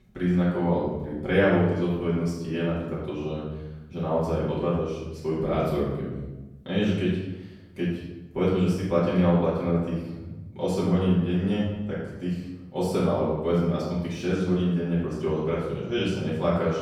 príznakov alebo prejavov tej zodpovednosti je napríklad to, že, že naozaj odvádzaš svoju prácu. Ako keby. Hej, keď, keď povedzme, že si platený alebo platený za tých 8 hodín denne, tak tých 8 alebo povedzme aspoň tých 6 hodín denne proste odpracuješ, hej, že sa neflákaš